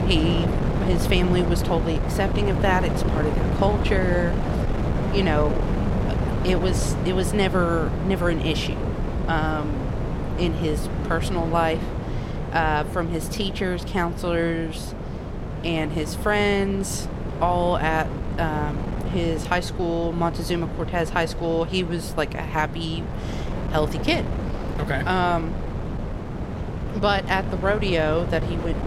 he his family was totally accepting of that it's part of their culture you know it was it was never never an issue um in his personal life uh from his teachers counselors and his friends all at um his high school Montezuma Cortez High School, he was like a happy, healthy kid, okay um but at the rodeo that he went